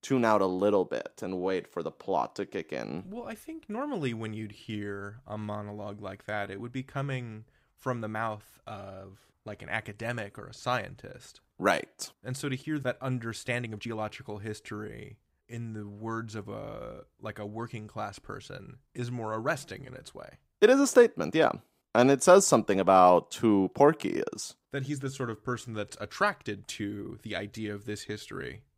tune out a little bit and wait for the plot to kick in. Well, I think normally when you'd hear a monologue like that it would be coming from the mouth of like an academic or a scientist. Right. And so to hear that understanding of geological history in the words of a like a working class person is more arresting in its way. It is a statement, yeah. And it says something about who Porky is. That he's the sort of person that's attracted to the idea of this history